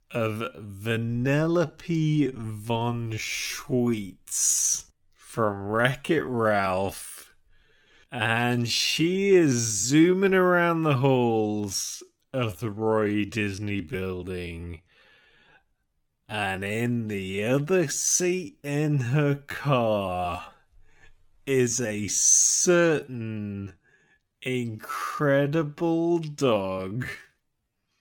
of Vanelope von Schweitz from Wreck It Ralph. And she is zooming around the halls of the Roy Disney building. And in the other seat in her car is a certain incredible dog